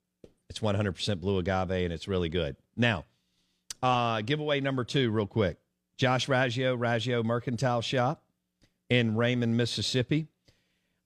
It's 100% blue agave and it's really good. Now, uh, giveaway number two, real quick Josh Raggio, Raggio Mercantile Shop in Raymond, Mississippi.